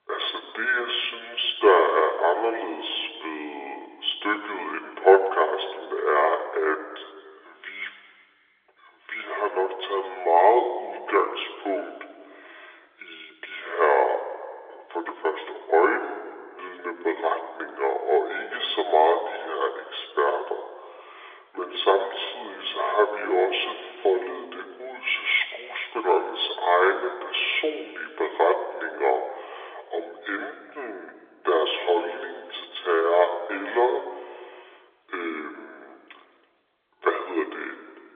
Altså det, jeg synes, der er anderledes ved stykket end podcasten, er, at vi, vi har nok taget meget udgangspunkt i de her for det første øjenvidende beretninger, og ikke så meget de her eksperter. Men samtidig så har vi også foldet det ud, så skuespillernes egne personlige beretninger om enten deres holdning til terror, eller øhm, hvad hedder det,